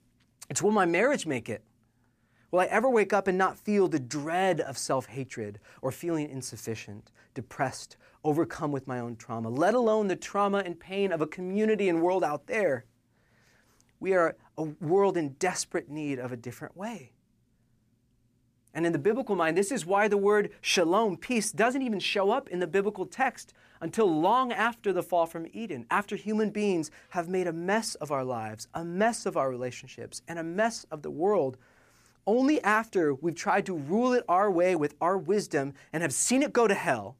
it's will my marriage make it? Will I ever wake up and not feel the dread of self hatred or feeling insufficient, depressed, overcome with my own trauma, let alone the trauma and pain of a community and world out there? We are a world in desperate need of a different way. And in the biblical mind, this is why the word shalom, peace, doesn't even show up in the biblical text until long after the fall from Eden, after human beings have made a mess of our lives, a mess of our relationships, and a mess of the world. Only after we've tried to rule it our way with our wisdom and have seen it go to hell,